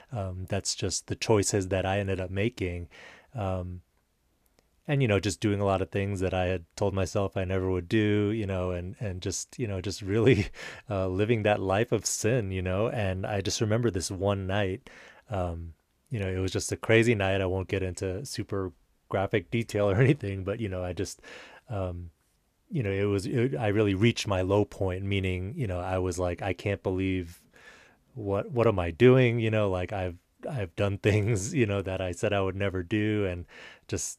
that's just the choices that I ended up making, um, and you know, just doing a lot of things that I had told myself I never would do, you know, and and just you know, just really uh, living that life of sin, you know, and I just remember this one night, um, you know, it was just a crazy night. I won't get into super graphic detail or anything, but you know, I just. Um, you know, it was, it, I really reached my low point, meaning, you know, I was like, I can't believe what, what am I doing? You know, like I've, I've done things, you know, that I said I would never do and just,